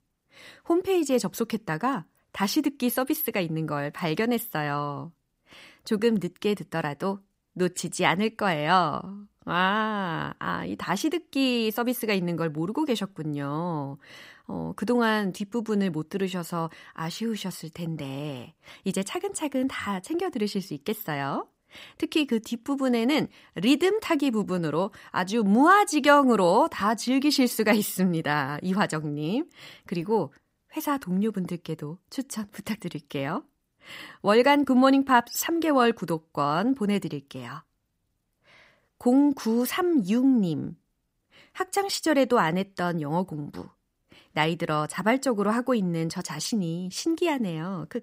홈페이지에 접속했다가 다시 듣기 서비스가 있는 걸 발견했어요. 조금 늦게 듣더라도 놓치지 않을 거예요. 아, 아, 이 다시 듣기 서비스가 있는 걸 모르고 계셨군요. 어그 동안 뒷 부분을 못 들으셔서 아쉬우셨을 텐데 이제 차근차근 다 챙겨 들으실 수 있겠어요. 특히 그뒷 부분에는 리듬 타기 부분으로 아주 무아지경으로 다 즐기실 수가 있습니다, 이화정님. 그리고 회사 동료분들께도 추천 부탁드릴게요. 월간 굿모닝 팝 3개월 구독권 보내 드릴게요. 0936 님. 학창 시절에도 안 했던 영어 공부. 나이 들어 자발적으로 하고 있는 저 자신이 신기하네요.